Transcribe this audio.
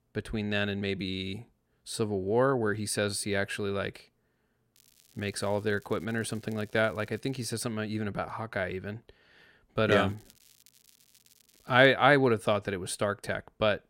between then and maybe Civil War where he says he actually like makes all of their equipment or something like that. Like I think he said something even about Hawkeye even, but yeah. um, I I would have thought that it was Stark Tech, but